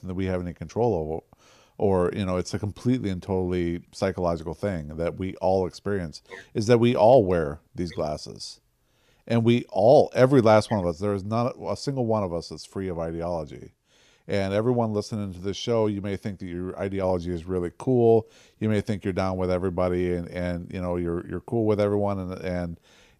that we have any control over or, you know, it's a completely and totally psychological thing that we all experience is that we all wear these glasses. And we all, every last one of us, there is not a single one of us that's free of ideology. And everyone listening to this show, you may think that your ideology is really cool. You may think you're down with everybody, and and you know you're you're cool with everyone, and and